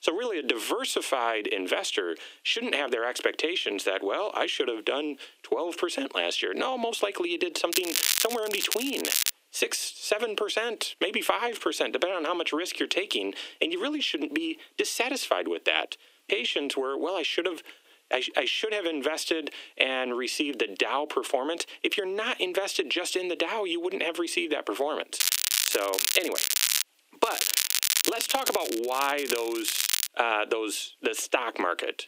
so really a diversified investor shouldn't have their expectations that well i should have done 12% last year no most likely you did something somewhere in between 6 7% maybe 5% depending on how much risk you're taking and you really shouldn't be dissatisfied with that were, well, I should have, I, sh- I should have invested and received the Dow performance. If you're not invested just in the Dow, you wouldn't have received that performance. So anyway, but let's talk about why those uh, those the stock market